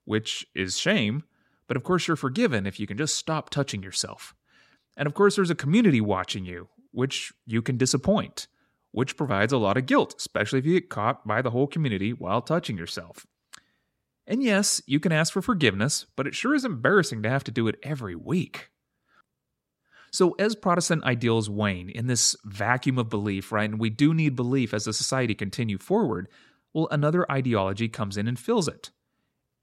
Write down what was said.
which is shame, but of course you're forgiven if you can just stop touching yourself. And of course there's a community watching you, which you can disappoint, which provides a lot of guilt, especially if you get caught by the whole community while touching yourself. And yes, you can ask for forgiveness, but it sure is embarrassing to have to do it every week. So as Protestant ideals wane in this vacuum of belief, right? And we do need belief as a society continue forward, well another ideology comes in and fills it.